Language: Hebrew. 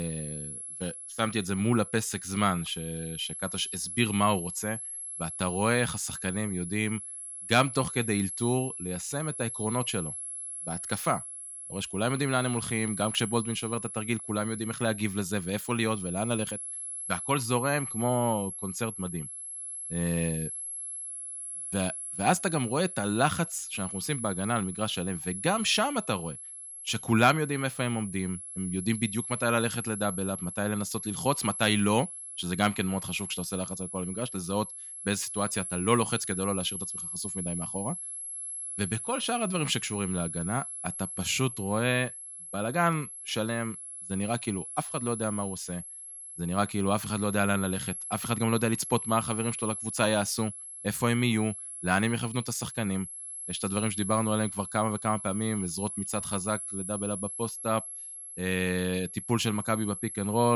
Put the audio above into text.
ושמתי את זה מול הפסק זמן, ש... שקטוש הסביר מה הוא רוצה, ואתה רואה איך השחקנים יודעים, גם תוך כדי אילתור, ליישם את העקרונות שלו, בהתקפה. אתה רואה שכולם יודעים לאן הם הולכים, גם כשבולטווין שובר את התרגיל, כולם יודעים איך להגיב לזה, ואיפה להיות, ולאן ללכת, והכל זורם כמו קונצרט מדהים. ו... ואז אתה גם רואה את הלחץ שאנחנו עושים בהגנה על מגרש שלם, וגם שם אתה רואה שכולם יודעים איפה הם עומדים, הם יודעים בדיוק מתי ללכת לדאבל אפ, מתי לנסות ללחוץ, מתי לא, שזה גם כן מאוד חשוב כשאתה עושה לחץ על כל המגרש, לזהות באיזה סיטואציה אתה לא לוחץ כדי לא להשאיר את עצמך חשוף מדי מאחורה. ובכל שאר הדברים שקשורים להגנה, אתה פשוט רואה בלאגן שלם, זה נראה כאילו אף אחד לא יודע מה הוא עושה, זה נראה כאילו אף אחד לא יודע לאן ללכת, אף אחד גם לא יודע לצפות מה איפה הם יהיו, לאן הם יכוונו את השחקנים, יש את הדברים שדיברנו עליהם כבר כמה וכמה פעמים, עזרות מצד חזק לדאבלה בפוסט-אפ, טיפול של מכבי בפיק אנד